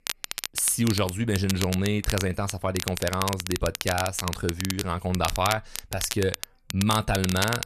si aujourd'hui ben, j'ai une journée très intense à faire des conférences, des podcasts, entrevues, rencontres d'affaires, parce que mentalement,